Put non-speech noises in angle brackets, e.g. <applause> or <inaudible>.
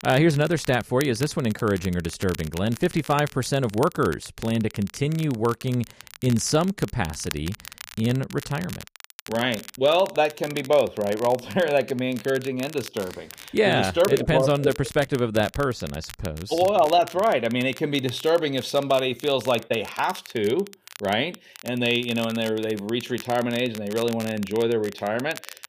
Uh, here's another stat for you. Is this one encouraging or disturbing, Glenn? Fifty-five percent of workers plan to continue working in some capacity in retirement. Right. Well, that can be both, right? <laughs> that can be encouraging and disturbing. Yeah, and disturbing. it depends well, on the perspective of that person, I suppose. Well, that's right. I mean, it can be disturbing if somebody feels like they have to right and they you know and they they've reached retirement age and they really want to enjoy their retirement